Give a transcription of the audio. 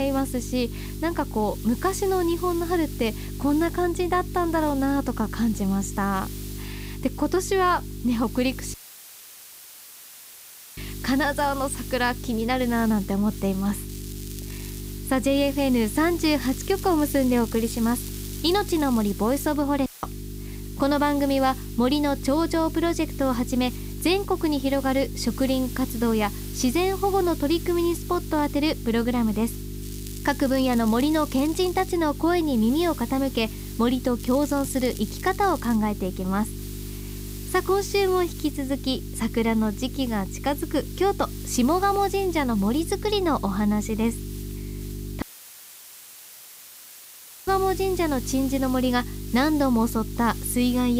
いますしなんかこう昔の日本の春ってこんな感じだったんだろうなぁとか感じましたで今年は、ね、北陸新金沢の桜気になるなぁなんて思っていますさあ JFN38 局を結んでお送りします。命の森ボイススオブホレトこの番組は森の頂上プロジェクトをはじめ全国に広がる植林活動や自然保護の取り組みにスポットを当てるプログラムです各分野の森の県人たちの声に耳を傾け森と共存する生き方を考えていきますさあ今週も引き続き桜の時期が近づく京都下鴨神社の森作りのお話ですタ鴨神社の鎮守の森が何度も襲った水害